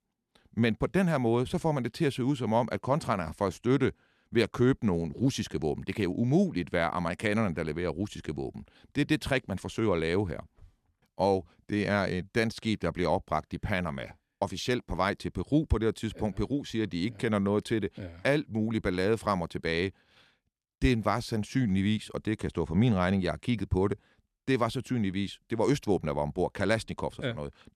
men på den her måde så får man det til at se ud som om at har at støtte ved at købe nogle russiske våben, det kan jo umuligt være amerikanerne der leverer russiske våben det er det trick man forsøger at lave her og det er et dansk skib der bliver opbragt i Panama, officielt på vej til Peru på det her tidspunkt, ja. Peru siger at de ikke ja. kender noget til det, ja. alt muligt ballade frem og tilbage det var sandsynligvis, og det kan stå for min regning, jeg har kigget på det, det var sandsynligvis, det var Østvåben, der var ombord, Kalasnikovs og sådan ja. noget.